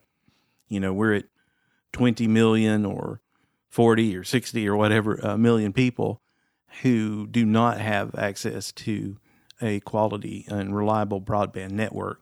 you know, we're at 20 million or 40 or 60 or whatever a million people who do not have access to a quality and reliable broadband network.